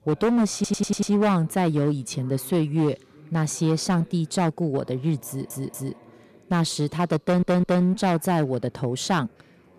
我多么希望再有以前的岁月，那些上帝照顾我的日子，那时他的灯照在我的头上